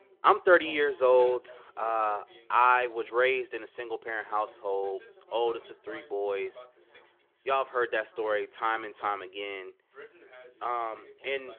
I'm 30 years old. Uh I was raised in a single parent household, oldest of three boys. Y'all have heard that story time and time again. Um and